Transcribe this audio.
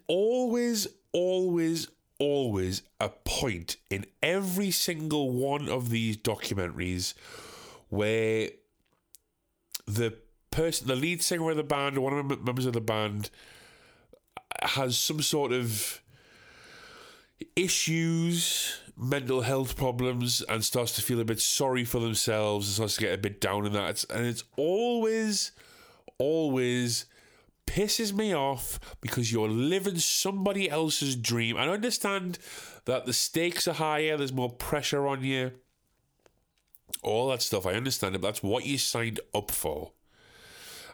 always, always, always a point in every single one of these documentaries where the Person, The lead singer of the band, one of the members of the band, has some sort of issues, mental health problems, and starts to feel a bit sorry for themselves and starts to get a bit down in that. It's, and it's always, always pisses me off because you're living somebody else's dream. I understand that the stakes are higher, there's more pressure on you, all that stuff. I understand it, but that's what you signed up for.